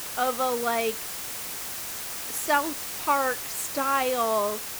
of a like South Park style,